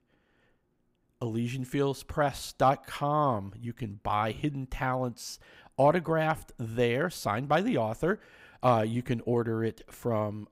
ElysianFieldsPress.com. You can buy hidden talents autographed there, signed by the author. Uh, you can order it from